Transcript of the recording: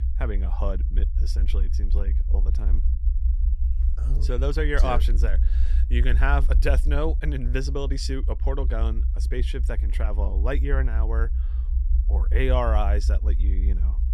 having a hud essentially it seems like all the time oh. so those are your yeah. options there you can have a death note an invisibility suit a portal gun a spaceship that can travel a light year an hour or aris that let you you know